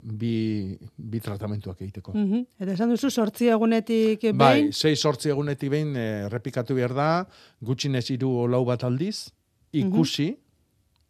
bi, bi tratamentuak egiteko. Mm -hmm. Eta esan duzu, sortzi egunetik bai, behin? Bai, sei sortzi egunetik behin e, repikatu behar da, gutxinez iru olau bat aldiz, ikusi, mm